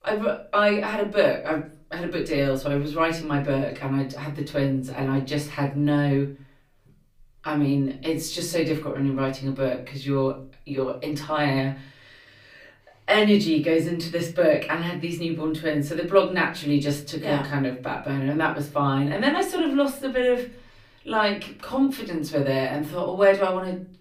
I I had a book I've I had a book deal, so I was writing my book and I had the twins, and I just had no. I mean, it's just so difficult when you're writing a book because your, your entire energy goes into this book. And I had these newborn twins, so the blog naturally just took yeah. a kind of back burner, and that was fine. And then I sort of lost a bit of like confidence with it and thought, Oh, well, where do I want to